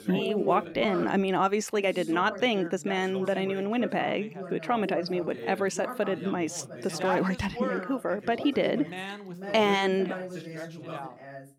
he walked in i mean obviously i did not think this man that i knew in winnipeg who had traumatized me would ever set foot in my the store i worked at in vancouver but he did and